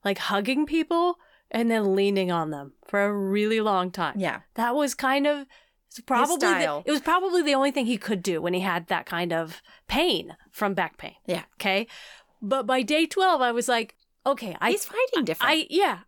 like hugging people and then leaning on them for a really long time. Yeah. That was kind of probably His style. The, it was probably the only thing he could do when he had that kind of pain from back pain. Yeah. Okay. But by day 12, I was like, okay, he's I... He's fighting different. I, yeah.